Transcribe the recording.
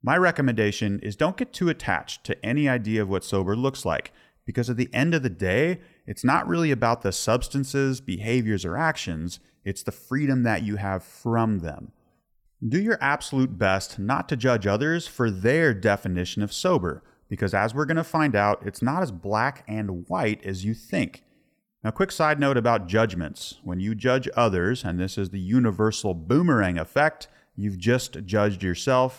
My recommendation is don't get too attached to any idea of what sober looks like, because at the end of the day, it's not really about the substances, behaviors, or actions, it's the freedom that you have from them. Do your absolute best not to judge others for their definition of sober. Because, as we're going to find out, it's not as black and white as you think. Now, quick side note about judgments. When you judge others, and this is the universal boomerang effect, you've just judged yourself